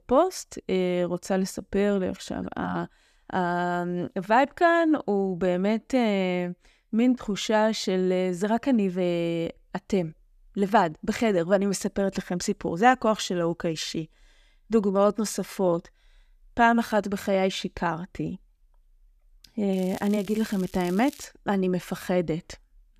אה, רוצה לספר לי עכשיו. הווייב ה- ה- כאן הוא באמת... אה, מין תחושה של זה רק אני ואתם, לבד, בחדר, ואני מספרת לכם סיפור. זה הכוח של ההוק האישי. דוגמאות נוספות, פעם אחת בחיי שיקרתי. אני אגיד לכם את האמת, אני מפחדת.